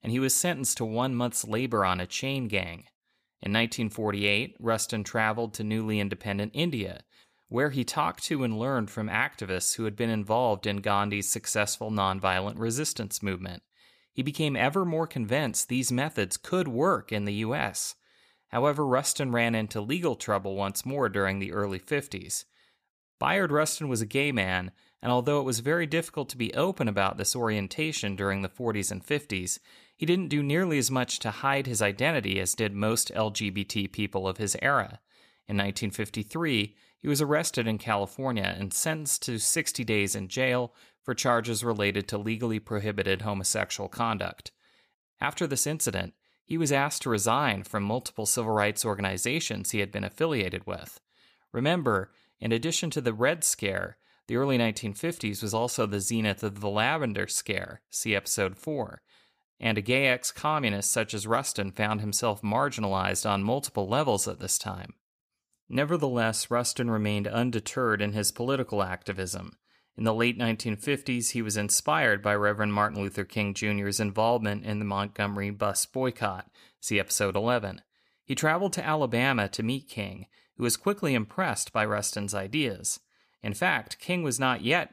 and he was sentenced to one month's labor on a chain gang. In 1948, Rustin traveled to newly independent India, where he talked to and learned from activists who had been involved in Gandhi's successful nonviolent resistance movement. He became ever more convinced these methods could work in the US. However, Rustin ran into legal trouble once more during the early 50s. Bayard Rustin was a gay man, and although it was very difficult to be open about this orientation during the 40s and 50s, he didn't do nearly as much to hide his identity as did most LGBT people of his era. In 1953, he was arrested in California and sentenced to 60 days in jail for charges related to legally prohibited homosexual conduct. After this incident, he was asked to resign from multiple civil rights organizations he had been affiliated with. Remember, in addition to the Red Scare, the early 1950s was also the zenith of the Lavender Scare, see Episode 4, and a gay ex communist such as Rustin found himself marginalized on multiple levels at this time. Nevertheless, Rustin remained undeterred in his political activism. In the late 1950s, he was inspired by Reverend Martin Luther King Jr.'s involvement in the Montgomery bus boycott. See episode 11. He traveled to Alabama to meet King, who was quickly impressed by Rustin's ideas. In fact, King was not yet